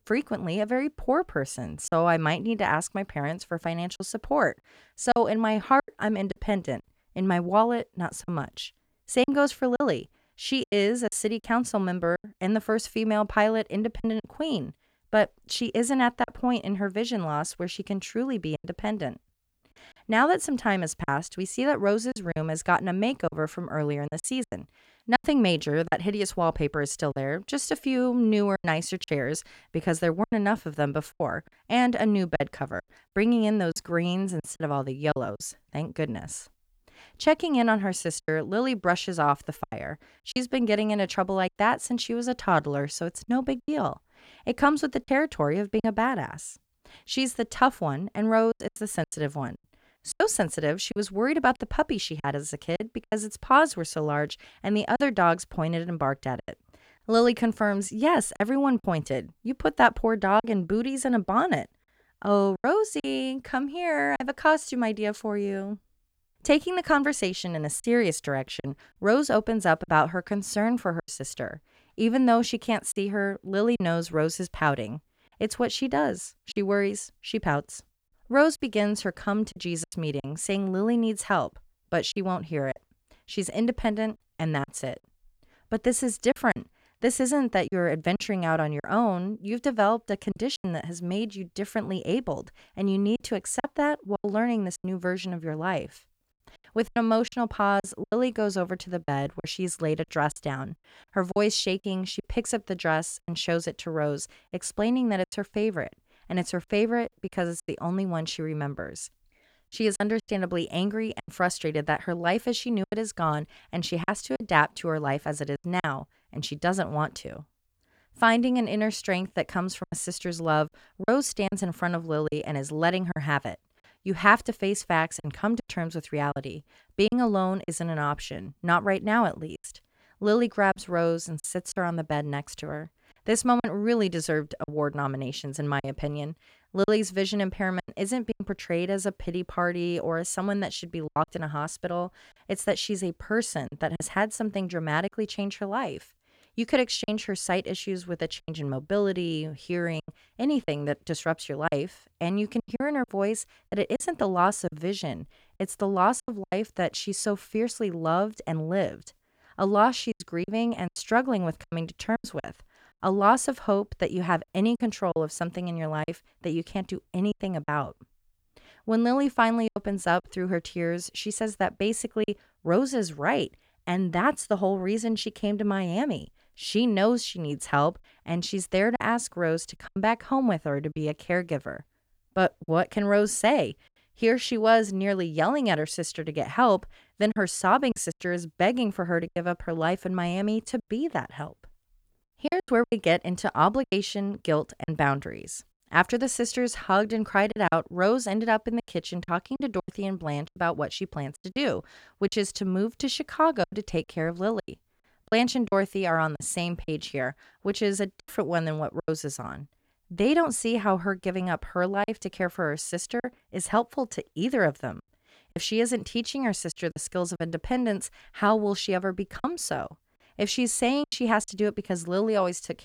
frequently a very poor person, so I might need to ask my parents for financial support. So, in my heart, I'm independent. In my wallet, not so much. Same goes for Lily. She is a city council member and the first female pilot independent queen, but she isn't at that point in her vision loss where she can truly be independent. Now that some time has passed, we see that Rose's room has gotten a makeover from earlier in the season. Nothing major, that hideous wallpaper is still there, just a few newer, nicer chairs, because there weren't enough of them before, and a new bed cover, bringing in those greens instead of all the yellows. Thank goodness. Checking in on her sister, Lily brushes off the fire. She's been getting into trouble like that since she was a toddler, so it's no big deal. It comes with the territory of being a badass. She's the tough one, and Rose is the sensitive one. So sensitive, she was worried about the puppy she had as a kid because its paws were so large and the other dogs pointed and barked at it. Lily confirms, Yes, everyone pointed. You put that poor dog in booties and a bonnet. Oh, Rosie, come here. I have a costume idea for you. Taking the conversation in a serious direction, Rose opens up about her concern for her sister. Even though she can't see her, Lily knows Rose is pouting. It's what she does. She worries, she pouts. Rose begins her come to Jesus meeting, saying Lily needs help, but she won't hear it. She's independent, and that's it. But this is different. This isn't that you're adventuring out on your own. You've developed a condition that has made you differently abled, and you need to accept that while learning this new version of your life. With an emotional pause, Lily goes over to the bed where she's laid a dress down. Her voice shaking, she picks up the dress and shows it to Rose, explaining that it's her favorite. And it's her favorite because it's the only one she remembers. She is understandably angry and frustrated that her life as she knew it is gone, and she has to adapt to her life as it is now, and she doesn't want to. Finding an inner strength that comes from a sister's love, Rose stands in front of Lily and is letting her have it. You have to face facts and come to terms with reality. Being alone isn't an option, not right now, at least. Lily grabs Rose and sits her on the bed next to her. This moment really deserved award nominations, in my opinion. Lily's vision impairment isn't being portrayed as a pity party or as someone that should be locked in a hospital. It's that she's a person that has had something dramatically change her life. You could exchange her sight issues with a change in mobility, hearing, anything that disrupts your life. And you can hear in her voice that it isn't the loss of vision, it's the loss of life that she so fiercely loved and lived. A loss she's grieving and struggling with coming to terms with. A loss of hope that you have any control of something in your life that you can't do anything about. When Lily finally opens up through her tears, she says that basically, Rose is right, and that's the whole reason she came to Miami. She knows she needs help, and she's there to ask Rose to come back home with her to be a caregiver. But what can Rose say? Here she was nearly yelling at her sister to get help, then her sobbing sister is begging for her to give up her life in Miami to be that help. Here's where we get into obligation, guilt, and boundaries. After the sisters hugged and cried it out, Rose ended up in the kitchen talking to Dorothy and Blanche about what she plans to do, which is to move to Chicago to take care of Lily. Blanche and Dorothy are on the same page here, which is a different one than what Rose is on. They don't see how her giving up her life to care for her sister is helpful to either of them. If she isn't teaching her sister the skills of independence, how will she ever become so? If she's saying she has to do it because Lily always took